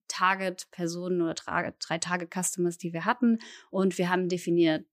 Target-Personen oder tra- drei Target-Customers, die wir hatten. Und wir haben definiert